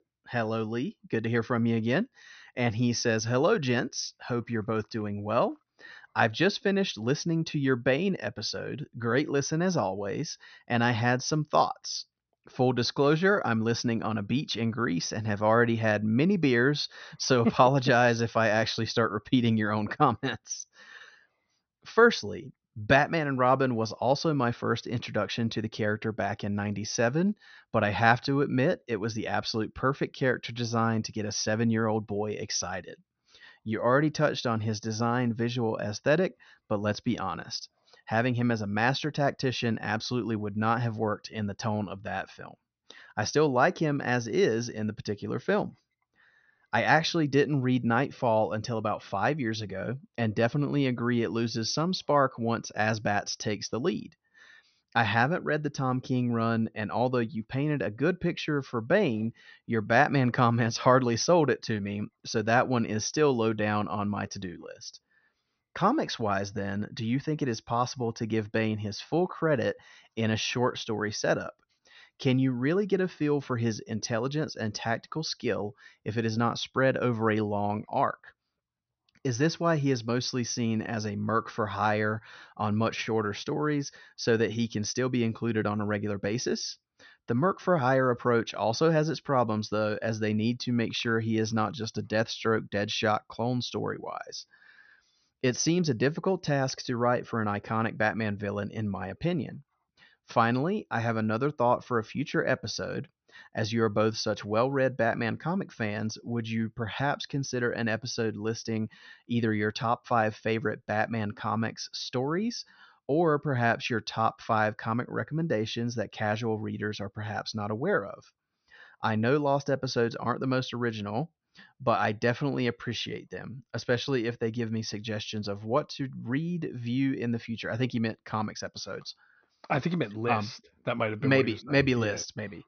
Hello, Lee. Good to hear from you again. And he says, Hello, gents. Hope you're both doing well. I've just finished listening to your Bane episode. Great listen, as always. And I had some thoughts full disclosure i'm listening on a beach in greece and have already had many beers so apologize if i actually start repeating your own comments. firstly batman and robin was also my first introduction to the character back in ninety seven but i have to admit it was the absolute perfect character design to get a seven year old boy excited you already touched on his design visual aesthetic but let's be honest. Having him as a master tactician absolutely would not have worked in the tone of that film. I still like him as is in the particular film. I actually didn't read Nightfall until about five years ago, and definitely agree it loses some spark once Asbats takes the lead. I haven't read the Tom King run, and although you painted a good picture for Bane, your Batman comments hardly sold it to me, so that one is still low down on my to do list. Comics wise, then, do you think it is possible to give Bane his full credit in a short story setup? Can you really get a feel for his intelligence and tactical skill if it is not spread over a long arc? Is this why he is mostly seen as a merc for hire on much shorter stories so that he can still be included on a regular basis? The merc for hire approach also has its problems, though, as they need to make sure he is not just a Deathstroke, Deadshot clone story wise. It seems a difficult task to write for an iconic Batman villain, in my opinion. Finally, I have another thought for a future episode. As you are both such well read Batman comic fans, would you perhaps consider an episode listing either your top five favorite Batman comics stories or perhaps your top five comic recommendations that casual readers are perhaps not aware of? I know Lost episodes aren't the most original. But I definitely appreciate them, especially if they give me suggestions of what to read, view in the future. I think you meant comics episodes. I think he meant list. Um, that might have been. Maybe, maybe yeah. list, maybe.